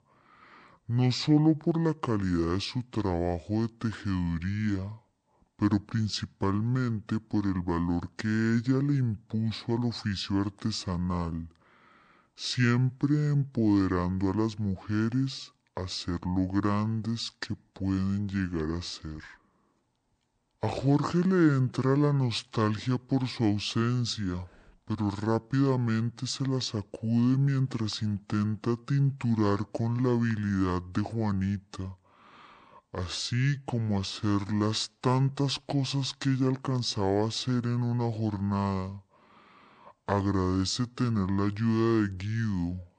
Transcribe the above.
no solo por la calidad de su trabajo de tejeduría, pero principalmente por el valor que ella le impuso al oficio artesanal, siempre empoderando a las mujeres a ser lo grandes que pueden llegar a ser. A Jorge le entra la nostalgia por su ausencia, pero rápidamente se la sacude mientras intenta tinturar con la habilidad de Juanita, así como hacer las tantas cosas que ella alcanzaba a hacer en una jornada. Agradece tener la ayuda de Guido,